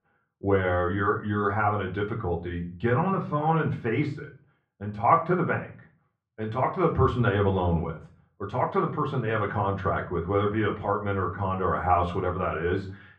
where you're, you're having a difficulty, get on the phone and face it and talk to the bank and talk to the person they have a loan with or talk to the person they have a contract with, whether it be an apartment or a condo or a house, whatever that is,